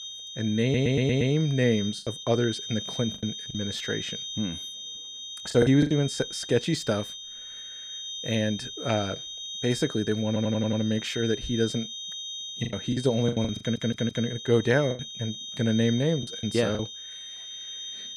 and name names of others in the Clinton administration. Hmm. So he was doing sketchy stuff. And uh, basically, they want to make sure that he doesn't. You know he's the only one that's going to go down and going to name names, and yeah. so